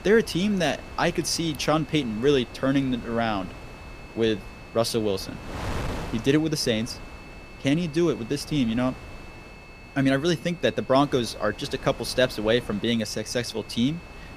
they're a team that I could see Sean Payton really turning it around with Russell Wilson. He did it with the Saints. Can he do it with this team? You know. I mean, I really think that the Broncos are just a couple steps away from being a successful team.